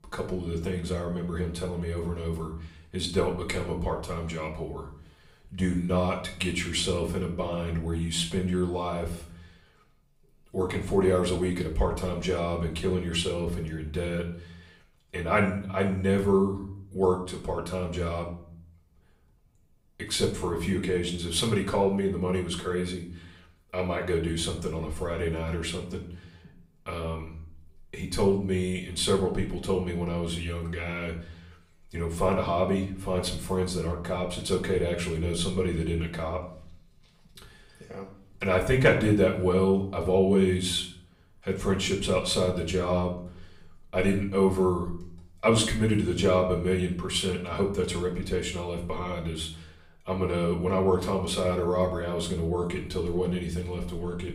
A couple of the things I remember him telling me over and over is don't become a part time job whore. Do not get yourself in a bind where you spend your life working 40 hours a week at a part time job and killing yourself and you're in debt. And I, I never worked a part time job except for a few occasions. If somebody called me and the money was crazy, I might go do something on a Friday night or something. Um, he told me and several people told me when I was a young guy, you know, find a hobby, find some friends that aren't cops. It's okay to actually know somebody that isn't a cop. Yeah. And I think I did that well. I've always had friendships outside the job. I didn't over I was committed to the job a million percent and I hope that's a reputation I left behind is I'm gonna when I worked homicide or robbery, I was gonna work it until there wasn't anything left to work